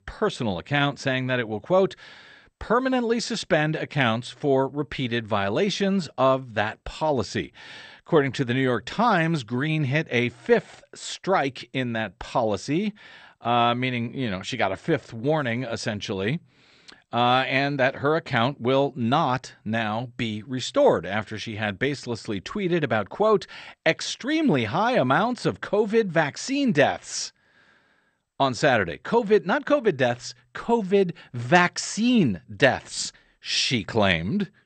personal account, saying that it will quote, permanently suspend accounts for repeated violations of that policy. According to the New York Times, Green hit a fifth strike in that policy. Uh, meaning, you know, she got a fifth warning essentially, uh, and that her account will not now be restored after she had baselessly tweeted about, quote, extremely high amounts of COVID vaccine deaths on Saturday. COVID, not COVID deaths, COVID vaccine deaths, she claimed